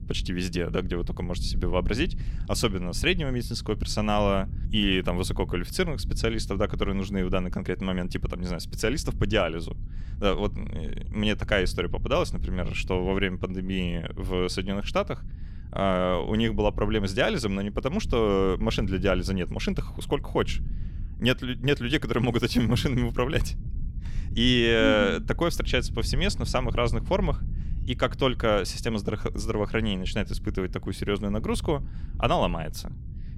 почти везде, да, где вы только можете себе вообразить, особенно среднего медицинского персонала и там высококвалифицированных специалистов, да, которые нужны в данный конкретный момент, типа, там, не знаю, специалистов по диализу. Да, вот мне такая история попадалась, например, что во время пандемии в Соединенных Штатах э, у них была проблема с диализом, но не потому, что машин для диализа нет, машин-то сколько хочешь. Нет, нет людей, которые могут этими машинами управлять. И mm-hmm. такое встречается повсеместно в самых разных формах. И как только система здраво- здравоохранения начинает испытывать такую серьезную нагрузку, она ломается.